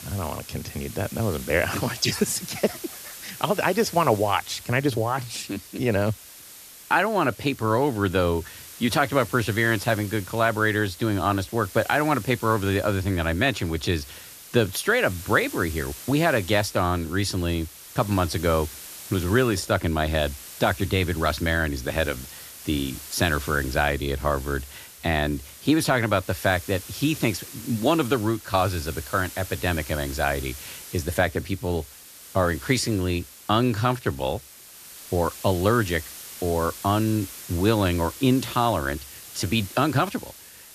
I don't want to continue that. That wasn't there. I don't want to do this again. I'll, I just want to watch. Can I just watch, you know? I don't want to paper over, though. You talked about perseverance, having good collaborators, doing honest work, but I don't want to paper over the other thing that I mentioned, which is the straight up bravery here. We had a guest on recently, a couple months ago, who was really stuck in my head. Dr. David Russ Marin is the head of the Center for Anxiety at Harvard. And he was talking about the fact that he thinks one of the root causes of the current epidemic of anxiety is the fact that people are increasingly uncomfortable or allergic or unwilling or intolerant to be uncomfortable.